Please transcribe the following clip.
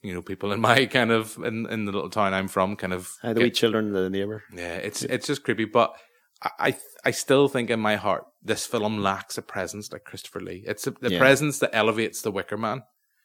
you know, people in my kind of in, in the little town I'm from kind of uh, the we children of the neighbour. Yeah, it's it's just creepy. But I, I I still think in my heart this film lacks a presence like Christopher Lee. It's the yeah. presence that elevates the wicker man.